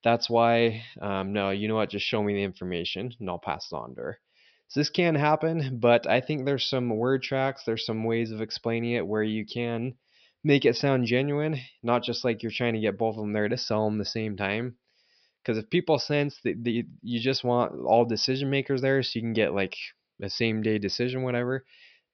That's why. Um, no, you know what? Just show me the information and I'll pass it on to her. So this can happen. But I think there's some word tracks. There's some ways of explaining it where you can. Make it sound genuine, not just like you're trying to get both of them there to sell them the same time. Because if people sense that they, you just want all decision makers there so you can get like a same day decision, whatever,